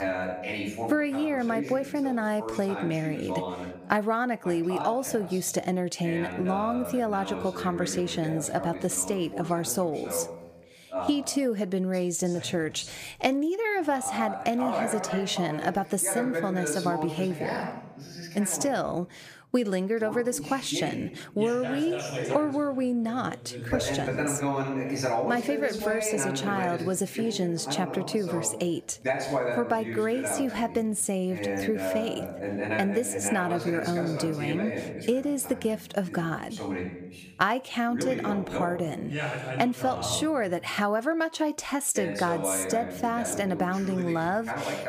For a year my boyfriend and I played married. Ironically, we also used to entertain long theological conversations about the state of our souls. He too had been raised in the church, and neither of us had any hesitation about the sinfulness of our behavior. And still, we lingered over this question, were we or were we not Christians? My favorite verse as a child was Ephesians chapter 2 verse 8. For by grace you have been saved through faith, and this is not of your own doing, it is the gift of God. I counted on pardon and felt sure that however much I tested God's steadfast and abounding love,